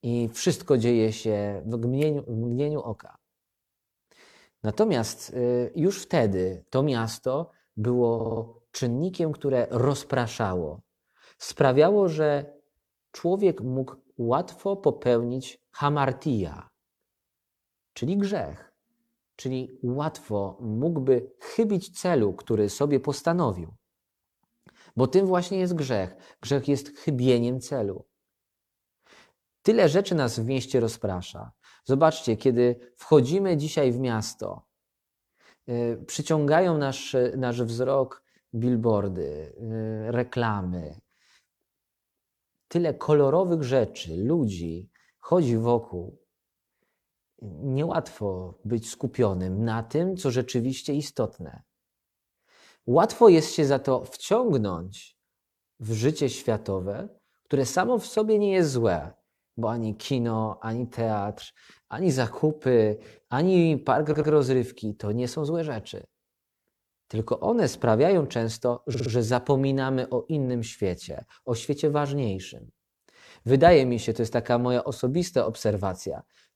I wszystko dzieje się w mgnieniu, w mgnieniu oka. Natomiast yy, już wtedy to miasto było czynnikiem, które rozpraszało. Sprawiało, że człowiek mógł łatwo popełnić hamartia. Czyli grzech Czyli łatwo mógłby chybić celu, który sobie postanowił. Bo tym właśnie jest grzech. Grzech jest chybieniem celu. Tyle rzeczy nas w mieście rozprasza. Zobaczcie, kiedy wchodzimy dzisiaj w miasto, przyciągają nasz, nasz wzrok billboardy, reklamy. Tyle kolorowych rzeczy, ludzi chodzi wokół. Niełatwo być skupionym na tym, co rzeczywiście istotne. Łatwo jest się za to wciągnąć w życie światowe, które samo w sobie nie jest złe, bo ani kino, ani teatr, ani zakupy, ani park rozrywki to nie są złe rzeczy. Tylko one sprawiają często, że zapominamy o innym świecie, o świecie ważniejszym. Wydaje mi się, to jest taka moja osobista obserwacja,